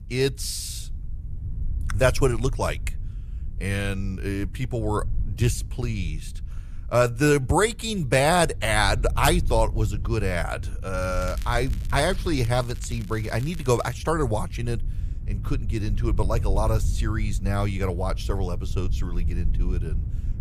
it's that's what it looked like and uh, people were displeased. Uh, the breaking bad ad I thought was a good ad uh I I actually haven't seen breaking I need to go I started watching it. And couldn't get into it. But like a lot of series now, you got to watch several episodes to really get into it. And